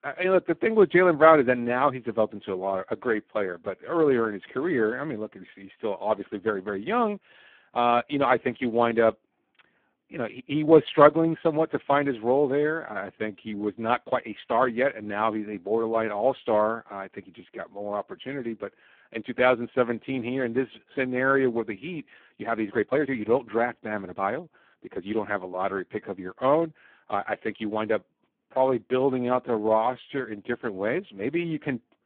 I mean, look, the thing with Jalen Brown is that now he's developed into a lot of, a great player, but earlier in his career, I mean, look, he's still obviously very, very young. Uh, you know, I think you wind up you know he, he was struggling somewhat to find his role there i think he was not quite a star yet and now he's a borderline all-star i think he just got more opportunity but in 2017 here in this scenario with the heat you have these great players here you don't draft bam bio because you don't have a lottery pick of your own uh, i think you wind up probably building out the roster in different ways maybe you can